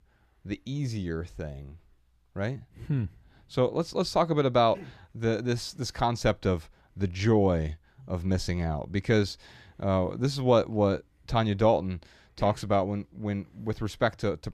the easier thing, right? Hmm. So let's, let's talk a bit about the, this, this concept of the joy. Of missing out because uh, this is what, what Tanya Dalton talks about when, when with respect to, to